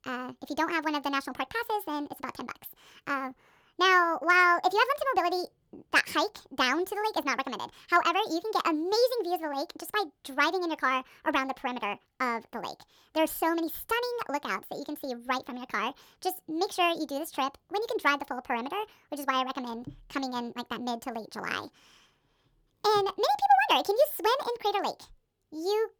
if you don't have one of the national park passes then it's about 10 bucks uh, now while if you have limited mobility that hike down to the lake is not recommended however you can get amazing views of the lake just by Driving in your car around the perimeter of the lake. There are so many stunning lookouts that you can see right from your car. Just make sure you do this trip when you can drive the full perimeter, which is why I recommend coming in like that mid to late July. And many people wonder can you swim in Crater Lake? You